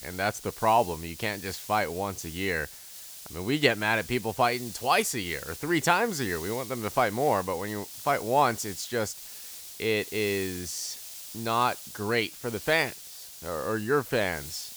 and that's the problem. You can't just fight once a year. I mean we get mad at people fighting twice a year or three times a year. We want them to fight more, but when you fight once, it's just it is not great for the fans or, or your fans.